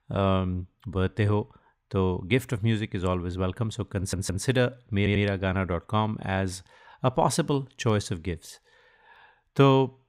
Um, birthday हो तो gift of music is always welcome so consider मेरा गाना dot com as a possible choice of gift तो